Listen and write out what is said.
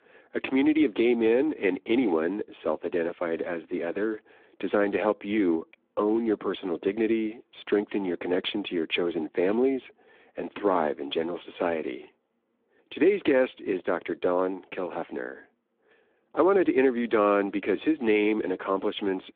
a community of gay men and anyone self-identified as the other, designed to help you own your personal dignity, strengthen your connection to your chosen families, and thrive in general society. Today's guest is Dr. Don Kilhuffner. I wanted to interview Don because his name and accomplishments